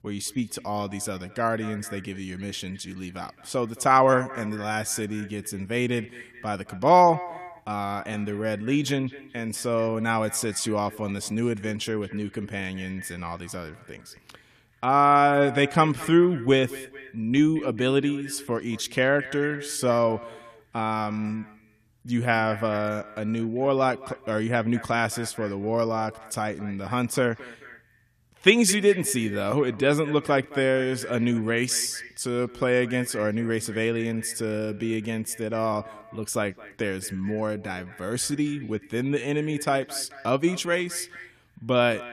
where you speak to all these other guardians. They give you your missions, you leave out. So the tower and the last city gets invaded. By the Cabal uh, and the Red Legion. And so now it sets you off on this new adventure with new companions and all these other things. Uh, they come through with new abilities for each character. So um, you have a, a new warlock, or you have new classes for the warlock, the titan, the hunter things you didn't see though it doesn't look like there's a new race to play against or a new race of aliens to be against at all looks like there's more diversity within the enemy types of each race but